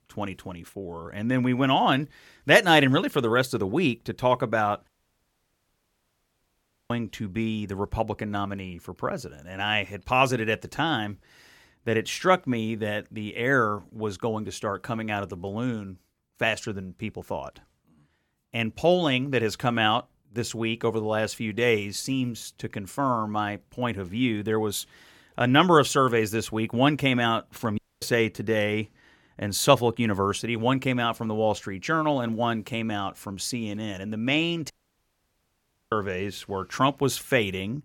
And then we went on that night and really for the rest of the week to talk about going to be the Republican nominee for president. And I had posited at the time that it struck me that the air was going to start coming out of the balloon faster than people thought. And polling that has come out this week over the last few days seems to confirm my point of view. There was a number of surveys this week. One came out from USA today and Suffolk University, one came out from the Wall Street Journal and one came out from CNN. And the main takeaways surveys were Trump was fading,